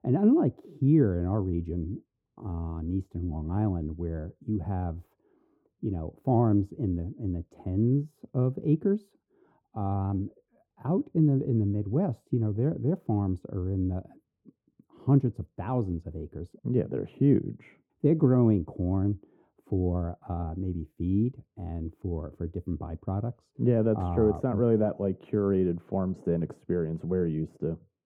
and unlike here in our region uh, on eastern long island where you have you know farms in the in the tens of acres um, out in the in the midwest you know their their farms are in the Hundreds of thousands of acres. Yeah, they're huge. They're growing corn for uh, maybe feed and for, for different byproducts. Yeah, that's true. Uh, it's not really that like curated farm stand experience we're used to.